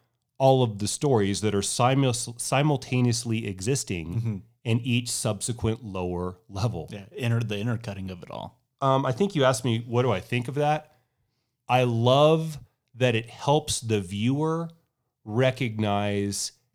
all of the stories that are simultaneously existing mm-hmm. in each subsequent lower level. Yeah, the inner cutting of it all. Um, I think you asked me, what do I think of that? I love that it helps the viewer recognize